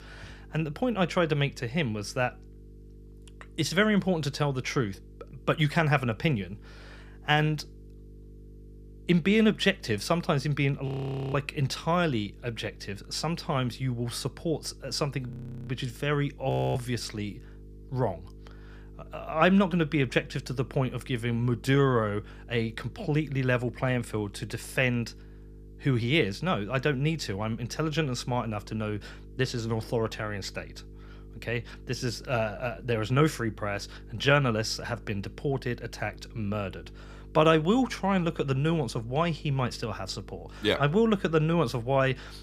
And the point I tried to make to him was that. It's very important to tell the truth, but you can have an opinion. And in being objective, sometimes in being like entirely objective, sometimes you will support something which is very obviously wrong. I'm not going to be objective to the point of giving Maduro a completely level playing field to defend who he is. No, I don't need to. I'm intelligent and smart enough to know this is an authoritarian state. Okay, this is uh, uh, there is no free press and journalists have been deported, attacked, and murdered. But I will try and look at the nuance of why he might still have support. Yeah, I will look at the nuance of why